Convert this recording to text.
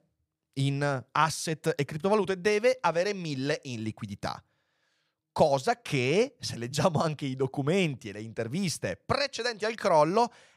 in asset e criptovalute e deve avere mille in liquidità. Cosa che, se leggiamo anche i documenti e le interviste precedenti al crollo,